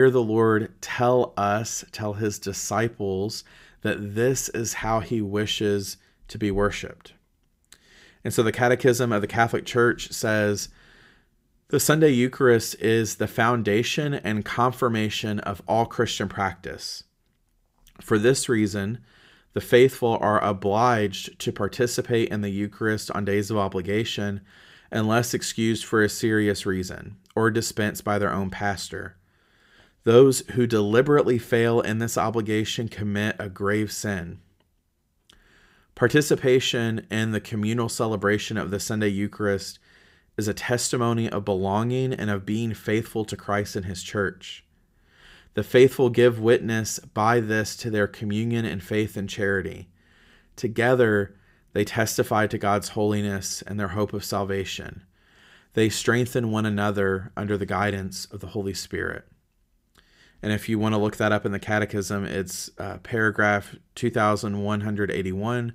the Lord tell us, tell his disciples, that this is how he wishes to be worshiped. And so the Catechism of the Catholic Church says, the Sunday Eucharist is the foundation and confirmation of all Christian practice. For this reason, the faithful are obliged to participate in the Eucharist on days of obligation unless excused for a serious reason or dispensed by their own pastor. Those who deliberately fail in this obligation commit a grave sin. Participation in the communal celebration of the Sunday Eucharist. Is a testimony of belonging and of being faithful to Christ and His church. The faithful give witness by this to their communion and faith and charity. Together they testify to God's holiness and their hope of salvation. They strengthen one another under the guidance of the Holy Spirit. And if you want to look that up in the Catechism, it's uh, paragraph 2181